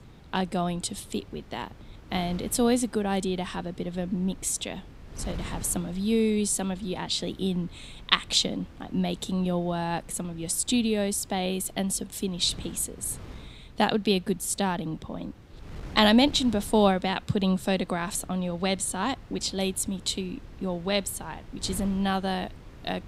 are going to fit with that. And it's always a good idea to have a bit of a mixture. So, to have some of you, some of you actually in action, like making your work, some of your studio space, and some finished pieces. That would be a good starting point. And I mentioned before about putting photographs on your website, which leads me to your website, which is another a